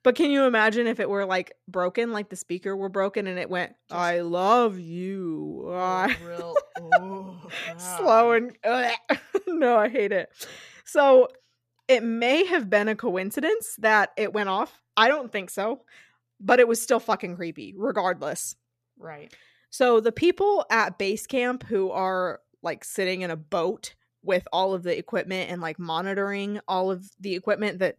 but can you imagine if it were like broken like the speaker were broken and it went Just i love you real, oh, wow. slow and no i hate it so it may have been a coincidence that it went off i don't think so but it was still fucking creepy regardless right so the people at base camp who are like sitting in a boat with all of the equipment and like monitoring all of the equipment that